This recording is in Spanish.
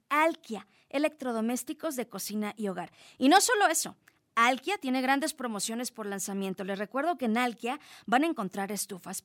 Alquia, electrodomésticos de cocina y hogar. Y no solo eso, Alquia tiene grandes promociones por lanzamiento. Les recuerdo que en Alquia van a encontrar estufas,